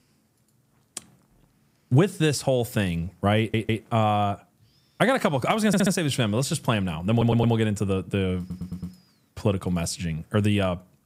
with this whole thing, right? Uh, I got a couple of, I was gonna say this for them, but let's just play them now. Then we'll get into the the political messaging or the uh,